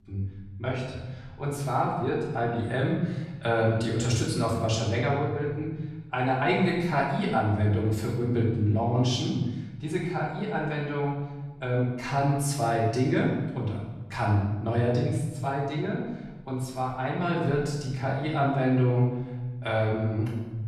möchte. Und zwar wird IBM, ähm, die unterstützen offenbar schon länger Wimbledon, eine eigene KI-Anwendung für Wimbledon launchen. Diese KI-Anwendung ähm, kann zwei Dinge und äh, kann neuerdings zwei Dinge. Und zwar einmal wird die KI-Anwendung